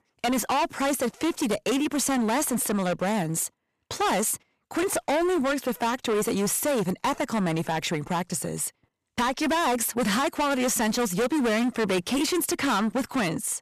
And it's all priced at 50 to 80% less than similar brands. Plus, Quince only works with factories that use safe and ethical manufacturing practices. Pack your bags with high-quality essentials you'll be wearing for vacations to come with Quince.